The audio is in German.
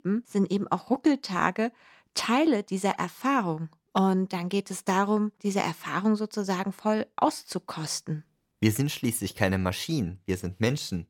sind eben auch Ruckeltage, Teile dieser Erfahrung. Und dann geht es darum, diese Erfahrung sozusagen voll auszukosten. Wir sind schließlich keine Maschinen, wir sind Menschen.